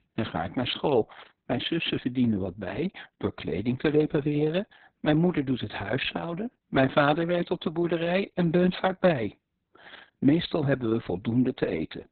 en ga ik naar school. Mijn zussen verdienen wat bij door kleding te repareren. Mijn moeder doet het huishouden, mijn vader werkt op de boerderij en beunt vaak bij. Meestal hebben we voldoende te eten.